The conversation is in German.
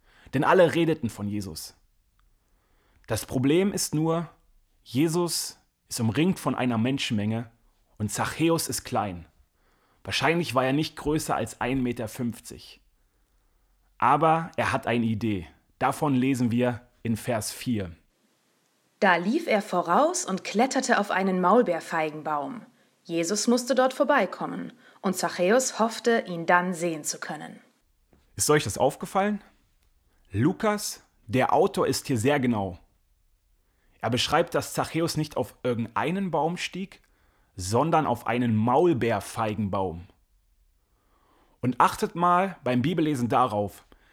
Denn alle redeten von Jesus. Das Problem ist nur, Jesus ist umringt von einer Menschenmenge und Zachäus ist klein. Wahrscheinlich war er nicht größer als 1,50 Meter. Aber er hat eine Idee. Davon lesen wir in Vers 4. Da lief er voraus und kletterte auf einen Maulbeerfeigenbaum. Jesus musste dort vorbeikommen und Zachäus hoffte, ihn dann sehen zu können. Ist euch das aufgefallen? Lukas, der Autor ist hier sehr genau. Er beschreibt, dass Zachäus nicht auf irgendeinen Baum stieg, sondern auf einen Maulbeerfeigenbaum. Und achtet mal beim Bibellesen darauf.